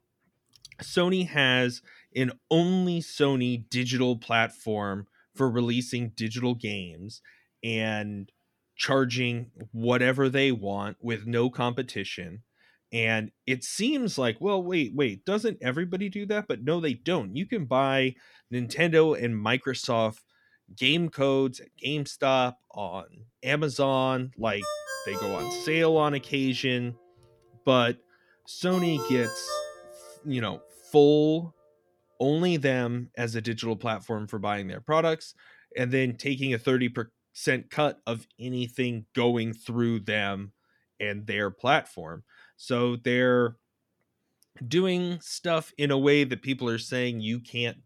Sony has an only Sony digital platform for releasing digital games. And Charging whatever they want with no competition, and it seems like, well, wait, wait, doesn't everybody do that? But no, they don't. You can buy Nintendo and Microsoft game codes at GameStop on Amazon, like they go on sale on occasion, but Sony gets you know full only them as a digital platform for buying their products and then taking a 30 per cent cut of anything going through them and their platform so they're doing stuff in a way that people are saying you can't